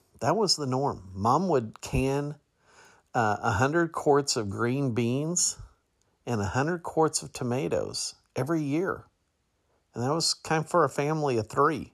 That was the norm. Mom would can a uh, hundred quarts of green beans and a hundred quarts of tomatoes every year. And that was kind of for a family of three.